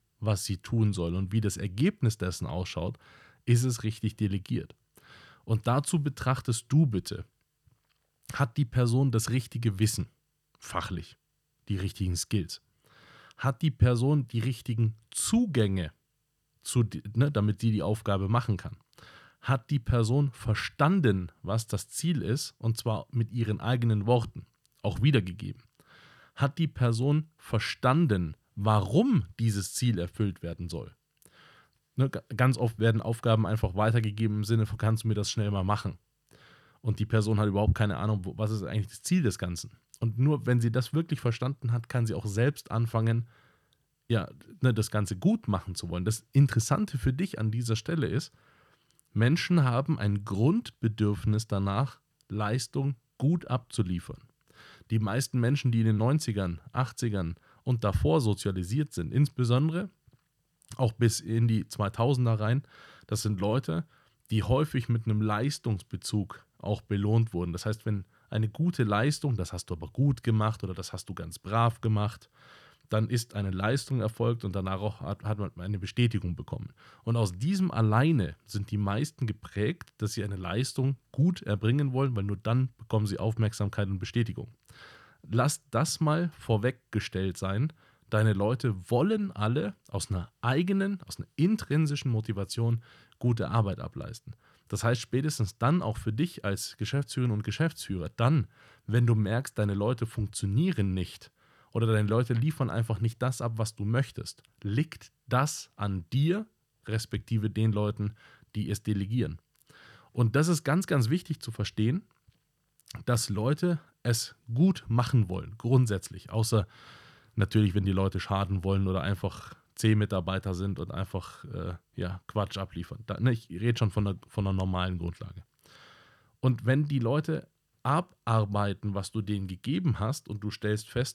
was sie tun soll und wie das Ergebnis dessen ausschaut, ist es richtig delegiert. Und dazu betrachtest du bitte, hat die Person das richtige Wissen, fachlich, die richtigen Skills, hat die Person die richtigen Zugänge, damit sie die Aufgabe machen kann. Hat die Person verstanden, was das Ziel ist, und zwar mit ihren eigenen Worten auch wiedergegeben. Hat die Person verstanden, warum dieses Ziel erfüllt werden soll? Ne, ganz oft werden Aufgaben einfach weitergegeben im Sinne kannst du mir das schnell mal machen. Und die Person hat überhaupt keine Ahnung, was ist eigentlich das Ziel des Ganzen. Und nur wenn sie das wirklich verstanden hat, kann sie auch selbst anfangen, ja, ne, das Ganze gut machen zu wollen. Das Interessante für dich an dieser Stelle ist, Menschen haben ein Grundbedürfnis danach, Leistung gut abzuliefern. Die meisten Menschen, die in den 90ern, 80ern und davor sozialisiert sind, insbesondere auch bis in die 2000er rein, das sind Leute, die häufig mit einem Leistungsbezug auch belohnt wurden. Das heißt, wenn eine gute Leistung, das hast du aber gut gemacht oder das hast du ganz brav gemacht, dann ist eine Leistung erfolgt und danach auch hat, hat man eine Bestätigung bekommen. Und aus diesem alleine sind die meisten geprägt, dass sie eine Leistung gut erbringen wollen, weil nur dann bekommen sie Aufmerksamkeit und Bestätigung. Lass das mal vorweggestellt sein. Deine Leute wollen alle aus einer eigenen, aus einer intrinsischen Motivation gute Arbeit ableisten. Das heißt spätestens dann auch für dich als Geschäftsführer und Geschäftsführer, dann, wenn du merkst, deine Leute funktionieren nicht, oder deine Leute liefern einfach nicht das ab, was du möchtest. Liegt das an dir, respektive den Leuten, die es delegieren. Und das ist ganz, ganz wichtig zu verstehen, dass Leute es gut machen wollen, grundsätzlich. Außer natürlich, wenn die Leute schaden wollen oder einfach C-Mitarbeiter sind und einfach äh, ja, Quatsch abliefern. Da, ne, ich rede schon von einer von der normalen Grundlage. Und wenn die Leute abarbeiten, was du denen gegeben hast und du stellst